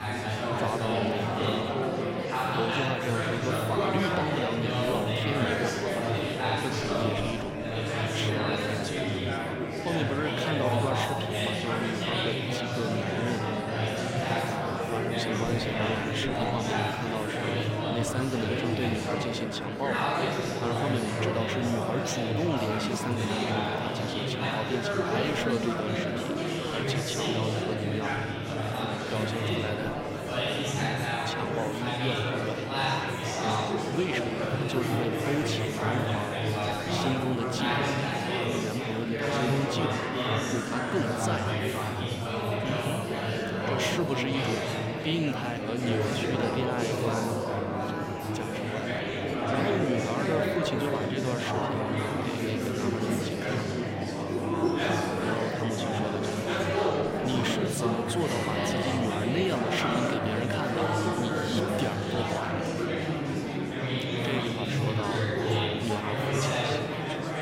抓到了那个男孩。有一句话这样说：说法律帮不了你的，老天也会帮你。这可能也是一种。省得天谴吧。后面不是看到一段视频吗？就是女孩和几个男人，呃，发生性关系。当然，视频画面我们看到是那三个男生对女孩进行强暴。当然后面我们知道是女孩主动联系三个男生对她进行强暴，并且拍摄这段视频，而且强调了说你们要呃表现出来的呃那种强暴越越狠越好。为什么呢？他就是为了勾起男孩。心中的嫉妒，那个她那男朋友对她心中嫉妒，而对她更在意。嗯哼，这是不是一种病态和扭曲的恋爱观，这样价值观呢？然后女孩的父亲就把这段视频，就是给那个男孩的母亲看了嘛。然后他母亲说了这样一句话：说你是怎么做到把自己女儿那样的视频给别人看的？你一点儿都不爱她。这句话说到。女孩父亲的心里去